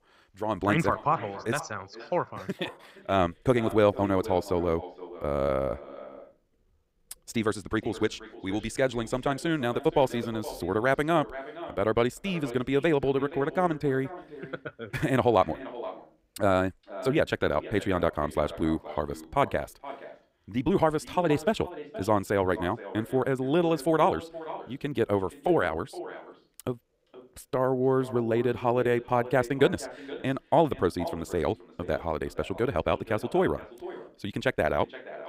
I'm drawing blanks. Brain fart I've... potholes. It's... That sounds horrifying. um, cooking with Will. Oh no, it's Hall's Solo. Uh... Steve versus the prequels, which we will be scheduling sometime soon now that football season is sort of wrapping up. I bet our buddy Steve is going to be available to record a commentary and a whole lot more. Uh so yeah, check that out. Patreon.com slash Blue Harvest Podcast. The Blue Harvest Holiday Special is on sale right now, and for as little as four dollars, you can get over four hours of Star Wars related holiday podcasting goodness. And all of the proceeds from the sale of that holiday special go to help out the castle toy run. So you can check that out.